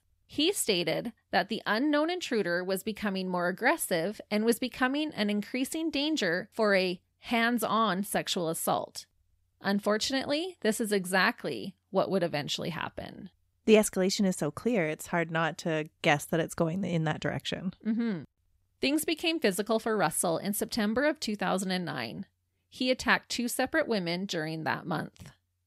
He stated that the unknown intruder was becoming more aggressive and was becoming an increasing danger for a hands on sexual assault unfortunately this is exactly what would eventually happen the escalation is so clear it's hard not to guess that it's going in that direction mm-hmm. things became physical for russell in september of 2009 he attacked two separate women during that month